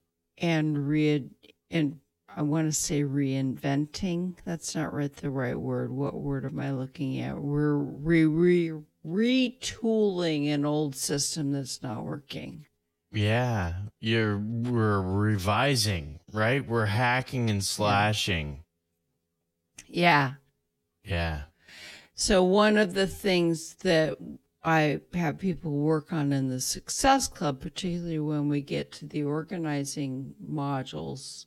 and read and i want to say reinventing that's not right the right word what word am i looking at we're re- re- retooling an old system that's not working yeah you're, we're revising right we're hacking and slashing yeah yeah so one of the things that i have people work on in the success club particularly when we get to the organizing modules